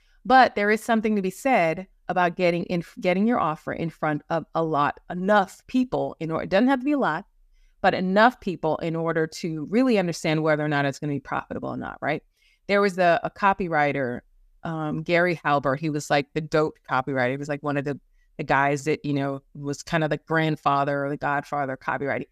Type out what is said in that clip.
But there is something to be said about getting in getting your offer in front of a lot enough people in order it doesn't have to be a lot, but enough people in order to really understand whether or not it's going to be profitable or not, right? There was a, a copywriter, um, Gary Halbert. He was like the dope copywriter. He was like one of the, the guys that, you know, was kind of the grandfather or the godfather of copywriting.